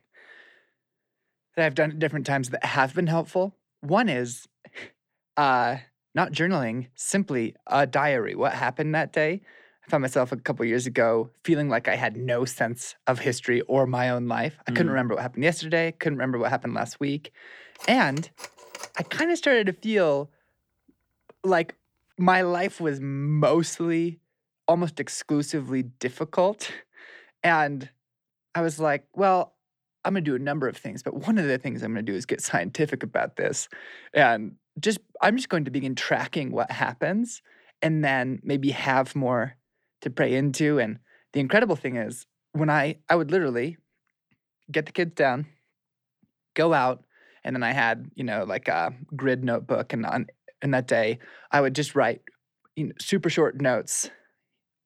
that I've done at different times that have been helpful. One is, uh, not journaling, simply a diary, what happened that day. I found myself a couple of years ago feeling like I had no sense of history or my own life. I mm. couldn't remember what happened yesterday, couldn't remember what happened last week. And I kind of started to feel like my life was mostly almost exclusively difficult and I was like, well, I'm going to do a number of things, but one of the things I'm going to do is get scientific about this. And just i'm just going to begin tracking what happens and then maybe have more to pray into and the incredible thing is when i i would literally get the kids down go out and then i had you know like a grid notebook and on in that day i would just write you know, super short notes